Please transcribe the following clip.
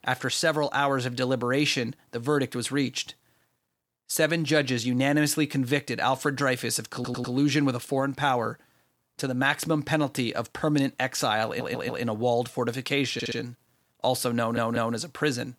after several hours of deliberation, the verdict was reached. Seven judges unanimously convicted Alfred Dreyfus of collusion with a foreign power to the maximum penalty of permanent exile in a walled fortification, also known as a prison.